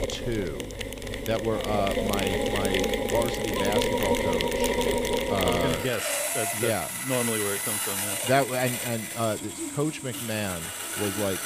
two that were uh my my varsity basketball coach. Uh, i was going to guess that's, that's yeah normally where it comes from yeah that and and uh, this coach mcmahon was like